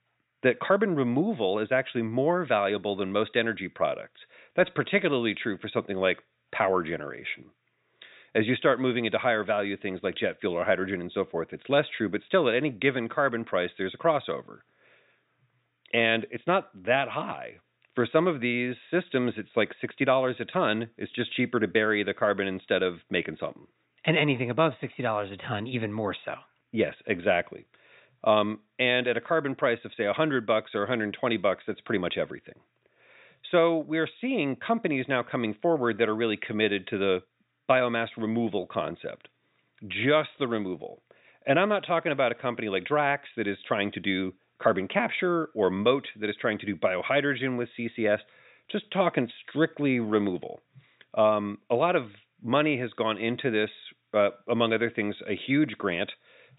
That carbon removal is actually more valuable than most energy products. That's particularly true for something like power generation. As you start moving into higher value things like jet fuel or hydrogen and so forth it's less true but still at any given carbon price there's a crossover And it's not that high. For some of these systems it's like60 dollars a ton it's just cheaper to bury the carbon instead of making something. And anything above 60 dollars a ton, even more so. Yes, exactly um, And at a carbon price of say 100 bucks or 120 bucks that's pretty much everything. So, we're seeing companies now coming forward that are really committed to the biomass removal concept, just the removal. And I'm not talking about a company like Drax that is trying to do carbon capture or Moat that is trying to do biohydrogen with CCS, just talking strictly removal. Um, a lot of money has gone into this, uh, among other things, a huge grant